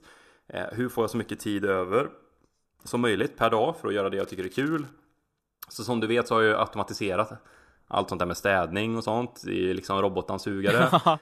Eh, hur får jag så mycket tid över som möjligt per dag. För att göra det jag tycker är kul. Så som du vet så har jag automatiserat allt sånt där med städning och sånt. I liksom robotansugare